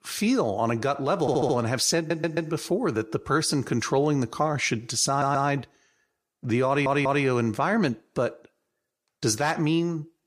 Feel on a gut level and have said before that the person controlling the car should decide the audio environment. But does that mean